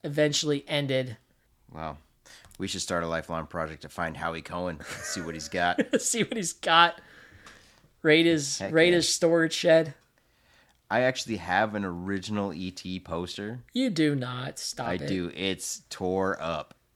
eventually ended. Wow. We should start a lifelong project to find Howie Cohen and see what he's got. see what he's got. Raid his, his storage shed. I actually have an original E.T. poster. You do not. Stop I it. I do. It's tore up.